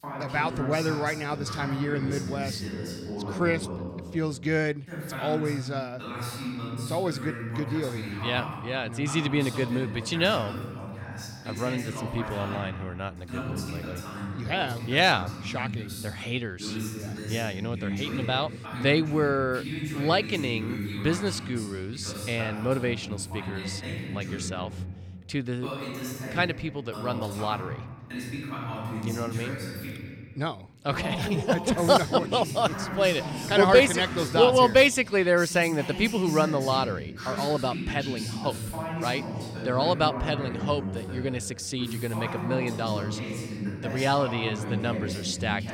about the weather right now this time of year in the midwest it's crisp it feels good it's always uh it's always a good good deal here. Yeah. Yeah, it's you know? easy to be in a good mood, but you know, I've run into some people online who are not in a good mood lately. You have. Yeah. Shocking. They're haters. Yeah. Yeah, you know what they're hating about? They were likening business gurus and motivational speakers like yourself to the kind of people that run the lottery. You know what I mean? No. Okay. I don't know what you explain it. Kind of well, hard to connect those dots. Well, here. basically they were saying that the people who run the lottery are all about peddling hope, right? They're all about peddling hope that you're going to succeed, you're going to make a million dollars. The reality is the numbers are stacked